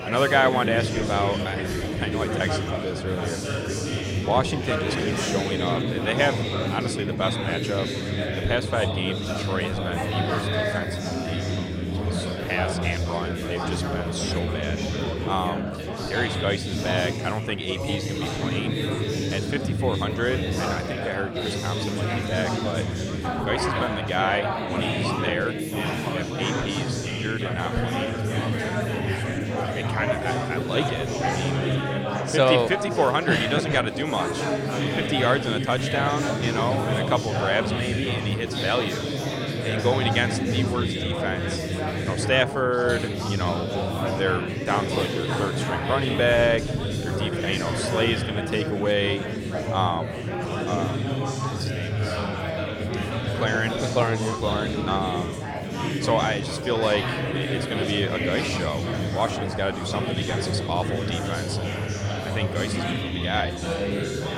Another guy I wanted to ask you about, I, and I know I texted you this earlier. Washington just keeps showing up. They have honestly the best matchup. The past five games, Detroit has been the worst defense in the league, pass and run. They've just been so bad. Um, Darius Geis is back. I don't think AP is going to be playing at 5400. And I think I heard Chris Thompson might be back, but. Guys has been the guy when he's there, and if AP is injured and not playing, it, it kind of I, I like it. I mean, fifty so, four hundred. he doesn't got to do much. Fifty yards and a touchdown, you know, and a couple grabs maybe, and he hits value. And going against the worst defense, you know, Stafford. You know, they're down to like their third string running back. Their deep, you know, Slay is going to take away. Um, um, what's his name? McLaren, McLaren, yeah, McLaren. Um, so I just feel like it's going to be a Geist show. I mean, Washington's got to do something against this awful defense, and I think Geist is going to be the guy.